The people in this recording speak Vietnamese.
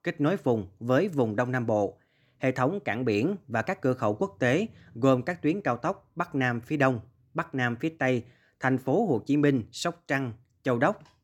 kết nối vùng với vùng Đông Nam Bộ, hệ thống cảng biển và các cửa khẩu quốc tế gồm các tuyến cao tốc Bắc Nam phía Đông, Bắc Nam phía Tây, Thành phố Hồ Chí Minh, Sóc Trăng, Châu Đốc,